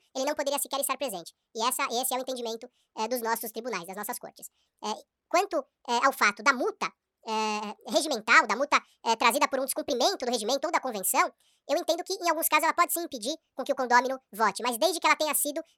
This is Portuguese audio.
ele não poderia sequer estar presente. E essa, esse é o entendimento eh, dos nossos tribunais, das nossas cortes. Eh, quanto eh, ao fato da multa eh, regimental, da multa eh, trazida por um descumprimento do regimento ou da convenção, eu entendo que em alguns casos ela pode sim impedir com que o condômino vote, mas desde que ela tenha sido